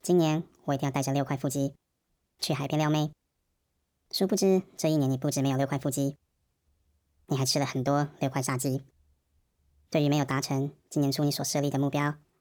今年我一定要带着六块腹肌去海边撩妹。殊不知，这一年你不止没有六块腹肌。你还吃了很多六块炸鸡。对于没有达成今年初你所设立的目标